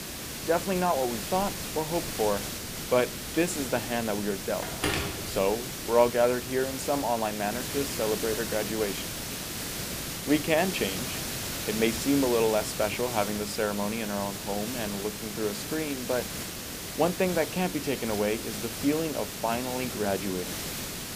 Definitely not what we thought or hoped for, but this is the hand that we are dealt. So, we're all gathered here in some online manner to celebrate our graduation. We can change. It may seem a little less special having the ceremony in our own home and looking through a screen, but one thing that can't be taken away is the feeling of finally graduating.